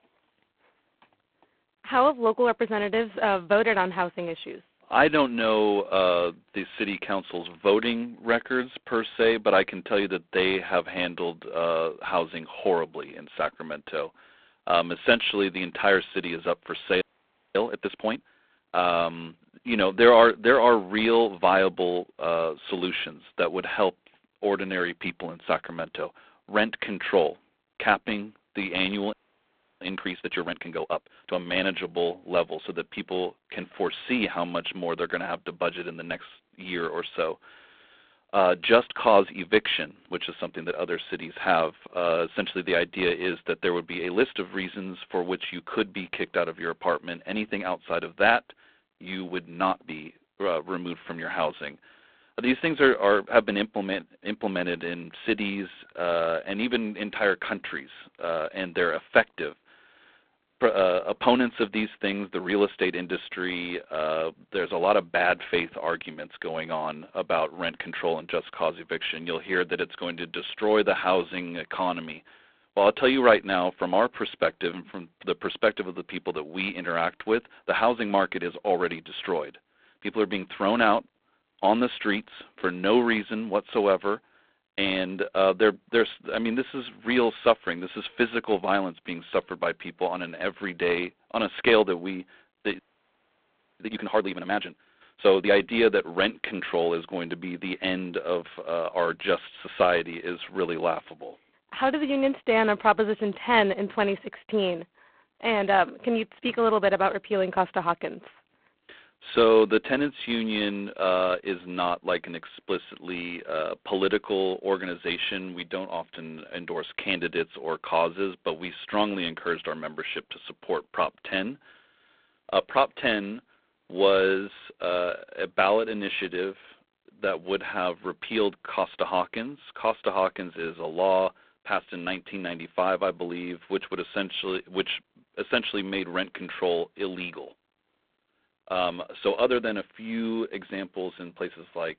How have local representatives uh, voted on housing issues? I don't know uh, the city council's voting records per se, but I can tell you that they have handled uh, housing horribly in Sacramento. Um, essentially, the entire city is up for sale at this point. Um, you know there are there are real viable uh, solutions that would help ordinary people in Sacramento: rent control, capping the annual increase that your rent can go up. To a manageable level, so that people can foresee how much more they're going to have to budget in the next year or so. Uh, just cause eviction, which is something that other cities have. Uh, essentially, the idea is that there would be a list of reasons for which you could be kicked out of your apartment. Anything outside of that, you would not be uh, removed from your housing. These things are, are have been implement, implemented in cities uh, and even entire countries, uh, and they're effective. Uh, opponents of these things, the real estate industry, uh, there's a lot of bad faith arguments going on about rent control and just cause eviction. You'll hear that it's going to destroy the housing economy. Well, I'll tell you right now, from our perspective and from the perspective of the people that we interact with, the housing market is already destroyed. People are being thrown out on the streets for no reason whatsoever. And uh, there there's I mean, this is real suffering. This is physical violence being suffered by people on an everyday on a scale that we that, that you can hardly even imagine. So the idea that rent control is going to be the end of uh, our just society is really laughable. How did the union stand on Proposition 10 in 2016? And um, can you speak a little bit about repealing Costa Hawkins? So the tenants' union uh, is not like an explicitly uh, political organization. We don't often endorse candidates or causes, but we strongly encouraged our membership to support Prop Ten. Uh, Prop Ten was uh, a ballot initiative that would have repealed Costa Hawkins. Costa Hawkins is a law passed in 1995, I believe, which would essentially which essentially made rent control illegal. Um, so, other than a few examples in places